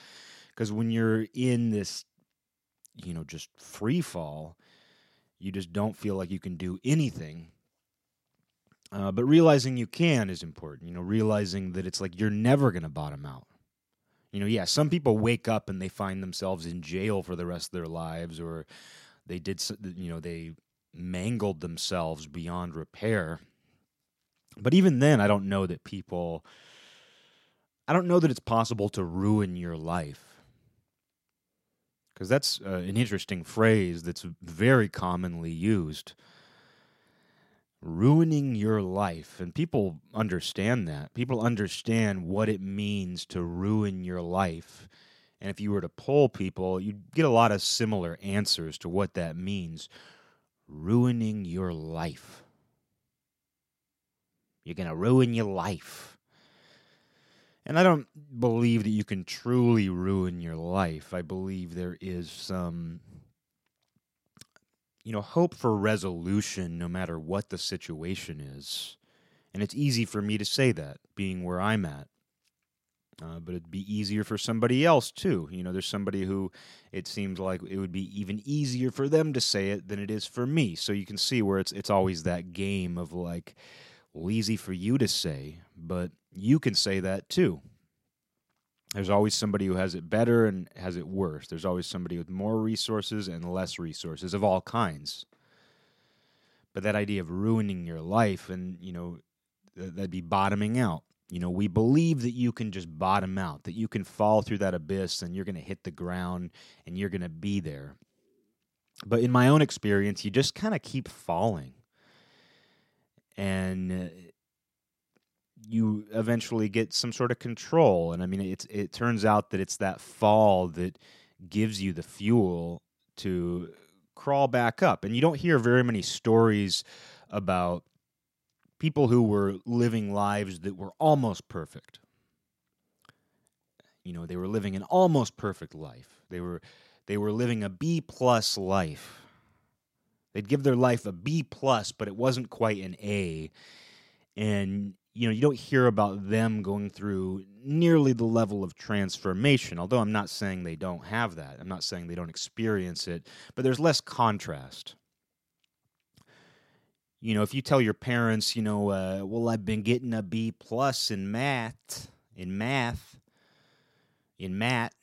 when you're in this you know just free fall you just don't feel like you can do anything uh, but realizing you can is important you know realizing that it's like you're never gonna bottom out you know, yeah, some people wake up and they find themselves in jail for the rest of their lives, or they did, you know, they mangled themselves beyond repair. But even then, I don't know that people, I don't know that it's possible to ruin your life. Because that's uh, an interesting phrase that's very commonly used. Ruining your life. And people understand that. People understand what it means to ruin your life. And if you were to poll people, you'd get a lot of similar answers to what that means. Ruining your life. You're going to ruin your life. And I don't believe that you can truly ruin your life. I believe there is some. You know, hope for resolution no matter what the situation is. And it's easy for me to say that, being where I'm at. Uh, but it'd be easier for somebody else, too. You know, there's somebody who it seems like it would be even easier for them to say it than it is for me. So you can see where it's, it's always that game of like, well, easy for you to say, but you can say that, too. There's always somebody who has it better and has it worse. There's always somebody with more resources and less resources of all kinds. But that idea of ruining your life and, you know, th- that'd be bottoming out. You know, we believe that you can just bottom out, that you can fall through that abyss and you're going to hit the ground and you're going to be there. But in my own experience, you just kind of keep falling. And. Uh, you eventually get some sort of control. And I mean it's it turns out that it's that fall that gives you the fuel to crawl back up. And you don't hear very many stories about people who were living lives that were almost perfect. You know, they were living an almost perfect life. They were they were living a B plus life. They'd give their life a B plus, but it wasn't quite an A. And you know you don't hear about them going through nearly the level of transformation although i'm not saying they don't have that i'm not saying they don't experience it but there's less contrast you know if you tell your parents you know uh, well i've been getting a b plus in math in math in math uh,